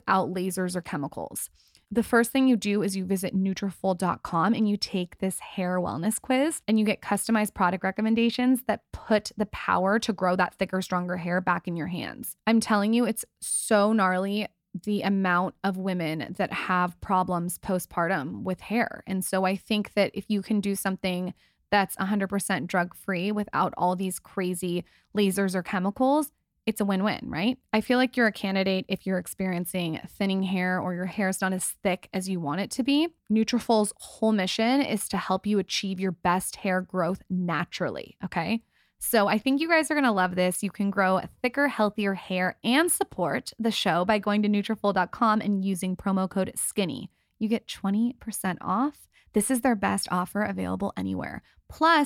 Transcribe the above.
lasers or chemicals. The first thing you do is you visit Nutriful.com and you take this hair wellness quiz and you get customized product recommendations that put the power to grow that thicker, stronger hair back in your hands. I'm telling you, it's so gnarly the amount of women that have problems postpartum with hair and so i think that if you can do something that's 100% drug-free without all these crazy lasers or chemicals it's a win-win right i feel like you're a candidate if you're experiencing thinning hair or your hair is not as thick as you want it to be neutrophil's whole mission is to help you achieve your best hair growth naturally okay so, I think you guys are going to love this. You can grow thicker, healthier hair and support the show by going to Nutriful.com and using promo code SKINNY. You get 20% off. This is their best offer available anywhere.